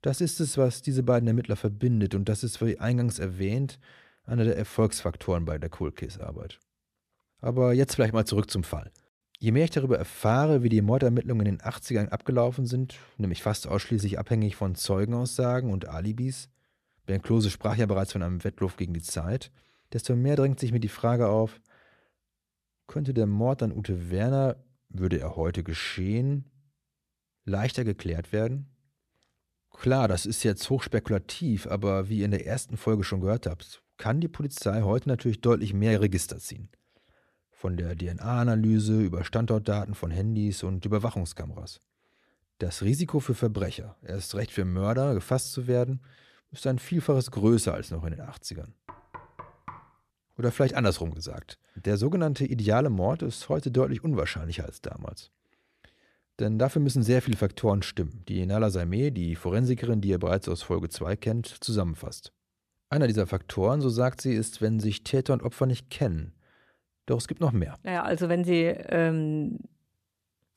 Das ist es, was diese beiden Ermittler verbindet und das ist, wie eingangs erwähnt, einer der Erfolgsfaktoren bei der Case arbeit Aber jetzt vielleicht mal zurück zum Fall. Je mehr ich darüber erfahre, wie die Mordermittlungen in den 80ern abgelaufen sind, nämlich fast ausschließlich abhängig von Zeugenaussagen und Alibis, Bernd Klose sprach ja bereits von einem Wettlauf gegen die Zeit, desto mehr drängt sich mir die Frage auf, könnte der Mord an Ute Werner, würde er heute geschehen, leichter geklärt werden? Klar, das ist jetzt hochspekulativ, aber wie ihr in der ersten Folge schon gehört habt, kann die Polizei heute natürlich deutlich mehr Register ziehen. Von der DNA-Analyse über Standortdaten von Handys und Überwachungskameras. Das Risiko für Verbrecher, erst recht für Mörder gefasst zu werden, ist ein Vielfaches größer als noch in den 80ern. Oder vielleicht andersrum gesagt. Der sogenannte ideale Mord ist heute deutlich unwahrscheinlicher als damals. Denn dafür müssen sehr viele Faktoren stimmen, die Nala Saimeh, die Forensikerin, die ihr bereits aus Folge 2 kennt, zusammenfasst. Einer dieser Faktoren, so sagt sie, ist, wenn sich Täter und Opfer nicht kennen. Doch es gibt noch mehr. Ja, also wenn Sie